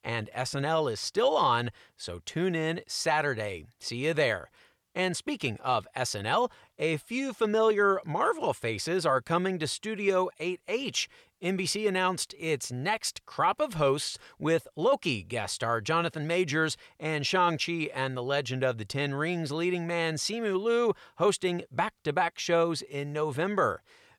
and snl is still on so tune in saturday see you there and speaking of SNL, a few familiar Marvel faces are coming to Studio 8H. NBC announced its next crop of hosts with Loki guest star Jonathan Majors and Shang-Chi and the Legend of the Ten Rings leading man Simu Lu hosting back-to-back shows in November.